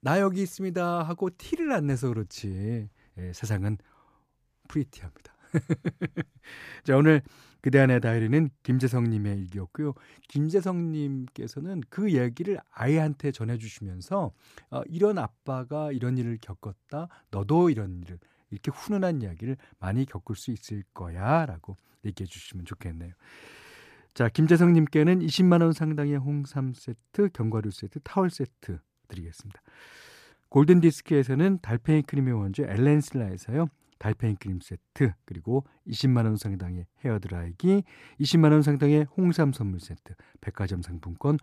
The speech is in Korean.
나 여기 있습니다. 하고 티를 안 내서 그렇지, 예, 세상은 프리티 합니다. 자, 오늘 그대안의 다이리는 김재성님의 일기였고요. 김재성님께서는 그 얘기를 아이한테 전해주시면서, 어, 이런 아빠가 이런 일을 겪었다. 너도 이런 일을. 이렇게 훈훈한 이야기를 많이 겪을 수 있을 거야라고 얘기해 주시면 좋겠네요 자 김재성님께는 20만원 상당의 홍삼 세트 견과류 세트 타월 세트 드리겠습니다 골든 디스크에서는 달팽이 크림의 원조 엘렌슬라에서요 달팽이 크림 세트 그리고 2 0만원 상당의 헤어 드라이기, 2 0만원 상당의 홍삼 선물 세트, 백화점 상품권,